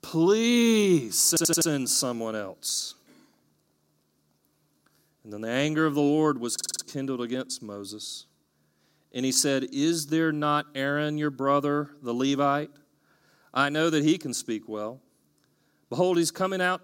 please send someone else. And then the anger of the Lord was kindled against Moses. And he said, Is there not Aaron, your brother, the Levite? I know that he can speak well. Behold, he's coming out